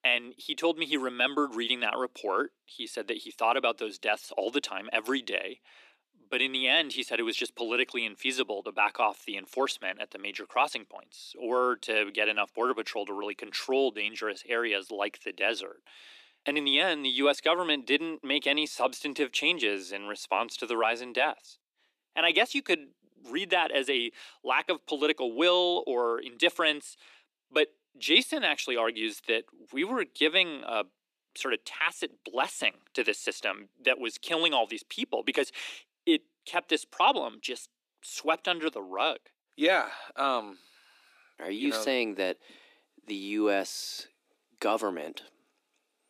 and he told me he remembered reading that report he said that he thought about those deaths all the time every day but in the end he said it was just politically infeasible to back off the enforcement at the major crossing points or to get enough border patrol to really control dangerous areas like the desert and in the end, the US government didn't make any substantive changes in response to the rise in deaths. And I guess you could read that as a lack of political will or indifference. But Jason actually argues that we were giving a sort of tacit blessing to this system that was killing all these people because it kept this problem just swept under the rug. Yeah. Um, Are you, you know, saying that the US government?